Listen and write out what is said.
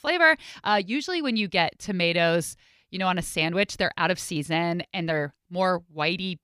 uh, usually when you get tomatoes you know on a sandwich they're out of season and they're more whitey